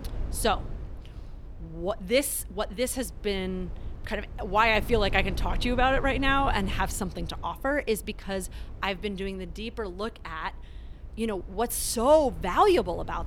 So what this what this has been kind of why I feel like I can talk to you about it right now and have something to offer is because I've been doing the deeper look at you know what's so valuable about